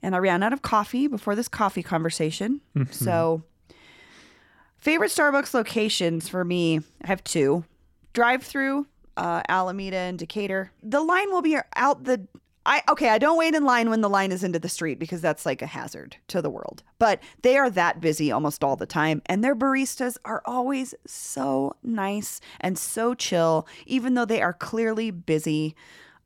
and I ran out of coffee before this coffee conversation. Mm-hmm. So, favorite Starbucks locations for me, I have two drive through uh, Alameda and Decatur. The line will be out the. I, OK, I don't wait in line when the line is into the street because that's like a hazard to the world. But they are that busy almost all the time. And their baristas are always so nice and so chill, even though they are clearly busy.